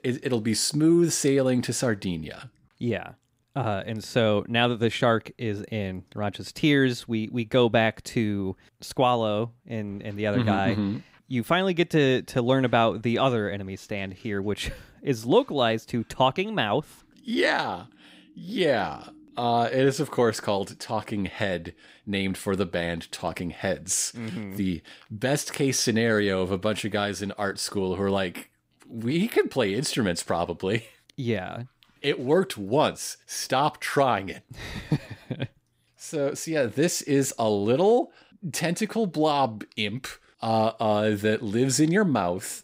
it, it'll be smooth sailing to Sardinia. Yeah. Uh, and so now that the shark is in Rancha's tears, we, we go back to Squallow and, and the other mm-hmm, guy. Mm-hmm. You finally get to, to learn about the other enemy stand here, which is localized to Talking Mouth. Yeah. Yeah. Uh, it is, of course, called Talking Head, named for the band Talking Heads. Mm-hmm. The best case scenario of a bunch of guys in art school who are like, we can play instruments, probably. Yeah. It worked once. Stop trying it. so, so yeah, this is a little tentacle blob imp uh, uh, that lives in your mouth